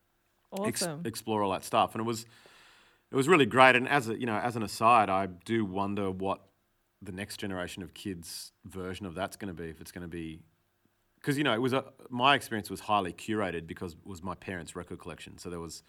ex- explore all that stuff and it was it was really great and as a you know as an aside I do wonder what the next generation of kids version of that's going to be if it's going to be because you know it was a, my experience was highly curated because it was my parents record collection so there was